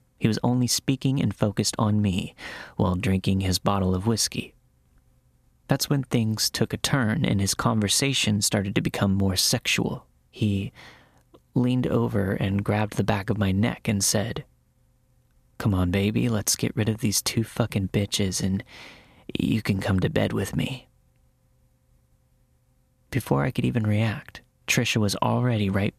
He was only speaking and focused on me while drinking his bottle of whiskey. That's when things took a turn and his conversation started to become more sexual. He leaned over and grabbed the back of my neck and said, "Come on, baby, let's get rid of these two fucking bitches and you can come to bed with me." Before I could even react, Trisha was already right